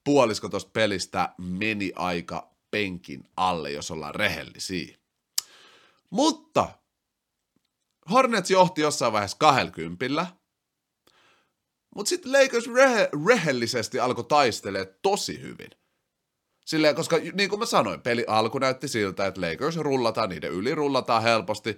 puoliskotos tosta pelistä meni aika penkin alle, jos ollaan rehellisiä. Mutta Hornets johti jossain vaiheessa mut mutta sitten Lakers rehe- rehellisesti alkoi taistelee tosi hyvin. sillä koska niin kuin mä sanoin, peli alku näytti siltä, että Lakers rullataan, niiden yli rullataan helposti,